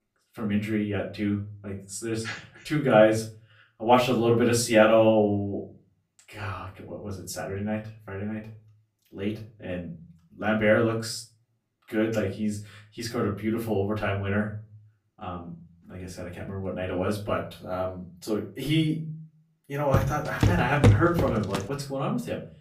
from injury yet, too. Like, there's two guys. I watched a little bit of Seattle. God, what was it? Saturday night? Friday night? Late. And Lambert looks good. Like, he's, he scored a beautiful overtime winner. Um, like I said, I can't remember what night it was, but um, so he, you know, I thought, oh, man, I hadn't heard from him. Like, what's going on with him?